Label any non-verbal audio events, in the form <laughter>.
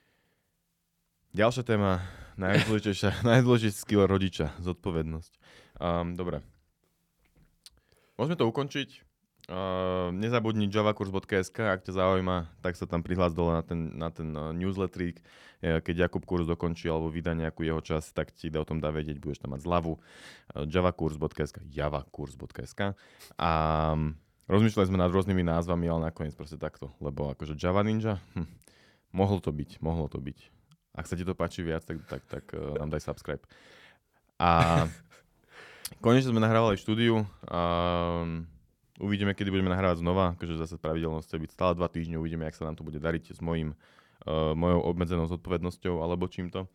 Ďalšia téma, najdôležitejšia, <laughs> najdôležitejšia skill rodiča, zodpovednosť. Um, dobre. Môžeme to ukončiť, Uh, nezabudni javakurs.sk ak ťa zaujíma, tak sa tam prihlás dole na ten, na ten newsletter keď Jakub kurz dokončí alebo vydá nejakú jeho čas, tak ti o tom dá vedieť, budeš tam mať zľavu, uh, javakurs.sk javakurs.sk a um, rozmýšľali sme nad rôznymi názvami ale nakoniec proste takto, lebo akože Java Ninja, hm, mohlo to byť mohlo to byť, ak sa ti to páči viac, tak, tak, tak uh, nám daj subscribe a konečne sme nahrávali štúdiu um, Uvidíme, kedy budeme nahrávať znova, akože zase pravidelnosti, je byť stala dva týždňe. Uvidíme, ak sa nám to bude dariť s mojim, uh, mojou obmedzenou zodpovednosťou, alebo čímto.